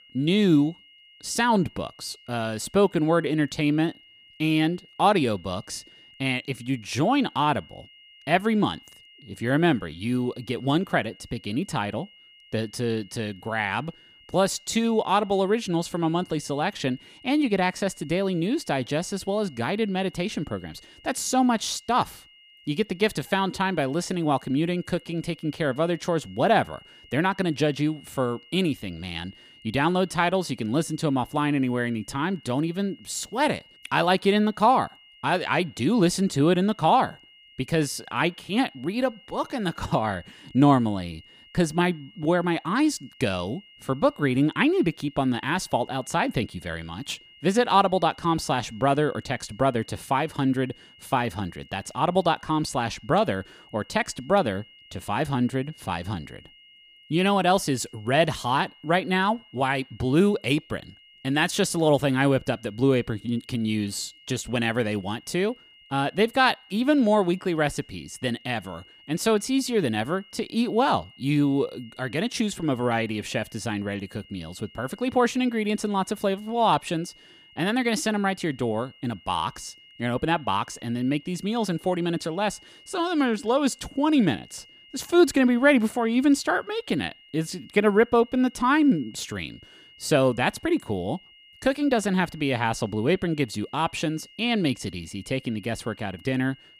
new sound books uh, spoken word entertainment and audio books and if you join audible every month if you're a member you get one credit to pick any title to to, to grab Plus two Audible originals from a monthly selection, and you get access to daily news digests as well as guided meditation programs. That's so much stuff. You get the gift of found time by listening while commuting, cooking, taking care of other chores, whatever. They're not gonna judge you for anything, man. You download titles, you can listen to them offline anywhere, anytime. Don't even sweat it. I like it in the car. I, I do listen to it in the car because I can't read a book in the car normally. Because my, where my eyes go for book reading, I need to keep on the asphalt outside. Thank you very much. Visit audible.com slash brother or text brother to 500 That's audible.com slash brother or text brother to 500 You know what else is red hot right now? Why, blue apron. And that's just a little thing I whipped up that blue apron can use just whenever they want to. Uh, they've got even more weekly recipes than ever. And so it's easier than ever to eat well. You are going to choose from a variety of chef designed ready to cook meals with perfectly portioned ingredients and lots of flavorful options. And then they're going to send them right to your door in a box. You're going to open that box and then make these meals in 40 minutes or less. Some of them are as low as 20 minutes. This food's going to be ready before you even start making it, it's going to rip open the time stream. So that's pretty cool cooking doesn't have to be a hassle blue apron gives you options and makes it easy taking the guesswork out of dinner